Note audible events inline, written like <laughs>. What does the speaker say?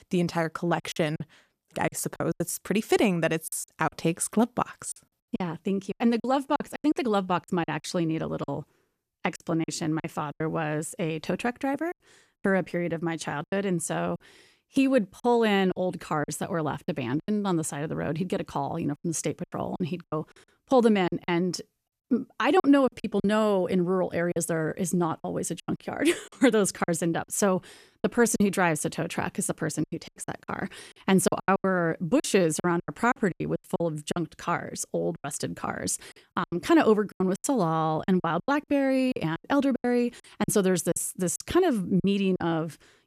the entire collection i suppose it's pretty fitting that it's outtakes glove box yeah thank you and the glove box i think the glove box might actually need a little explanation my father was a tow truck driver for a period of my childhood and so he would pull in old cars that were left abandoned on the side of the road he'd get a call you know from the state patrol and he'd go pull them in and I don't know if people know in rural areas there is not always a junkyard <laughs> where those cars end up. So the person who drives the tow truck is the person who takes that car. And so our bushes around our property was full of junked cars, old rusted cars, um, kind of overgrown with salal and wild blackberry and elderberry. And so there's this this kind of meeting of